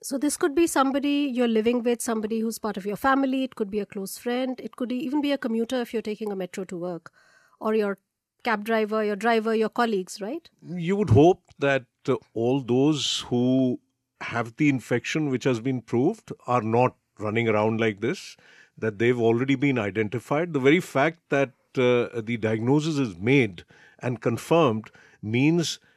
so this could be somebody you're living with somebody who's part of your family it could be a close friend it could even be a commuter if you're taking a metro to work or your cab driver your driver your colleagues right you would hope that all those who have the infection which has been proved are not running around like this that they've already been identified the very fact that uh, the diagnosis is made and confirmed means